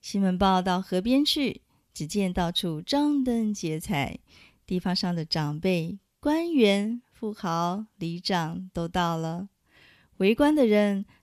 西门豹到河边去，只见到处张灯结彩，地方上的长辈、官员、富豪、里长都到了。围观的人